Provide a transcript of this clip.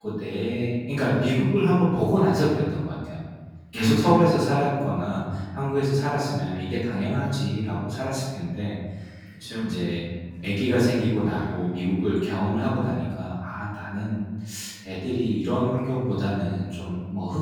내 그러니까 미국을 한번 보고 나서 그랬던 것 같아요. 계속 음. 서울에서 살았거나 한국에서 살았으면 이게 당연하지라고 살았을 텐데 그쵸. 이제 아기가 생기고 나고 미국을 경험을 하고 나니까 아 나는 애들이 이런 환경보다는 좀뭐